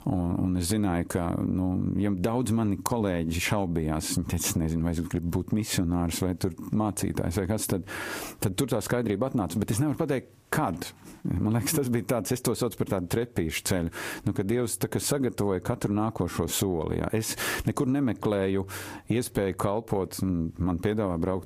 un, un es zināju, ka nu, daudz mani kolēģi šaubījās. Viņi teica, es nezinu, vai es gribu būt misionārs vai mācītājs, vai kas tad, tad tur tā skaidrība atnāca. Bet es nevaru pateikt, kad. Man liekas, tas bija tas, kas manā skatījumā bija trepīša ceļš. Nu, kad Dievs bija sagatavojis katru no šīm soliņiem, jau tādu iespēju nemeklēju, lai tā darbotos, ja tikai plakāta